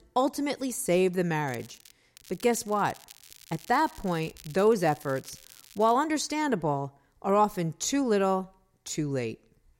ultimately save the marriage. But guess what? At that point, those efforts, while understandable, are often too little, too late.